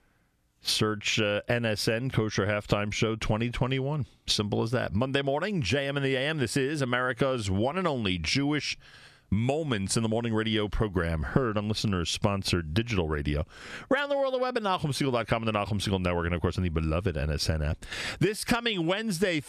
Search uh, NSN Kosher Halftime Show 2021. Simple as that. Monday morning, J.M. in the AM. This is America's one and only Jewish moments in the morning radio program. Heard on listener-sponsored digital radio. Round the world, the web at and, and the Nachholmseagle Network, and of course on the beloved NSNF. This coming Wednesday,